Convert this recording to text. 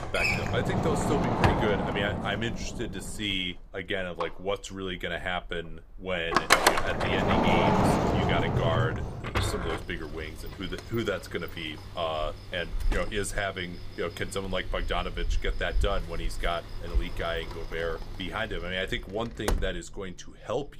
backing up. I think they'll still be pretty good. I mean, I, I'm interested to see again of like what's really going to happen when you know at the end of games you got to guard some of those bigger wings and who the, who that's going to be. Uh, and you know, is having you know, can someone like Bogdanovich get that done when he's got an elite guy in Gobert? Behind him. I mean, I think one thing that is going to help